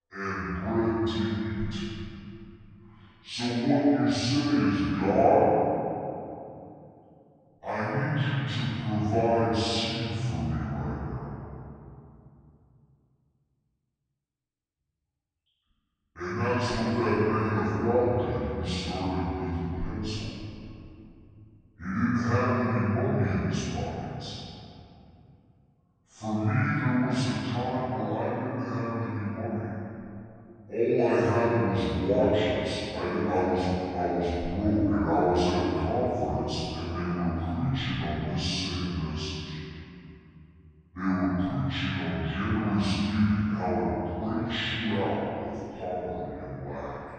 and bread to eat so what you say is god i need you to provide seed for me right now. and that's what that man of god did who started with a pencil he didn't have any money in his pockets for me there was a time where i didn't have any money. All I had was watches. I, I, was, I was broke and I was at a conference and they were preaching on this same message. They were preaching on generous giving, how it breaks you out of poverty and lack.